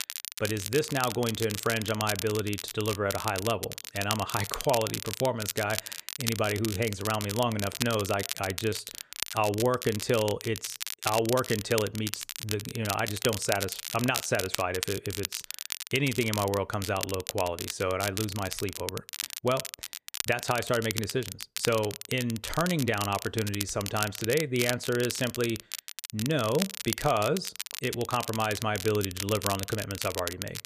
But is this now going to infringe on my ability to deliver at a high level? And I'm a high quality performance guy. Anybody who hangs around me long enough knows I, I just, I'll work until it's, I'll work until it meets the, you know, I just don't satisfy, I'm not satisfied if, it, if it's, anything in my world comes out low quality. So, and I lose my sleep over. Well, that's how I started making decisions. So in turning down opportunities sometimes today, the answer is simply no, because, it will compromise my ability to deliver on the commitments I've already made.